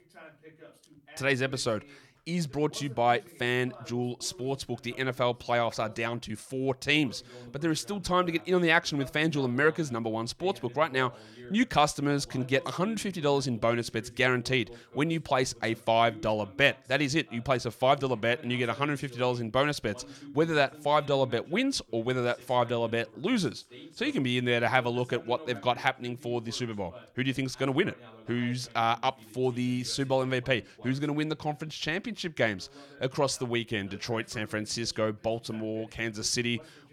Today's episode is brought to you by FanDuel Sportsbook. The NFL playoffs are down to four teams, but there is still time to get in on the action with FanDuel America's number one sportsbook. Right now, new customers can get $150 in bonus bets guaranteed when you place a $5 bet. That is it. You place a $5 bet and you get $150 in bonus bets whether that $5 bet wins or whether that $5 bet loses. So you can be in there to have a look at what they've got happening for the Super Bowl. Who do you think is going to win it? Who's uh, up for the Super Bowl MVP? Who's going to win the conference championship games across the weekend? Detroit, San Francisco, Baltimore, Kansas City.